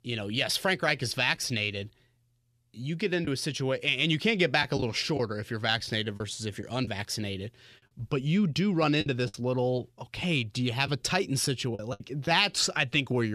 you know yes frank reich is vaccinated you get into a situation and you can't get back a little shorter if you're vaccinated versus if you're unvaccinated but you do run into this little okay do you have a titan situation like that's i think where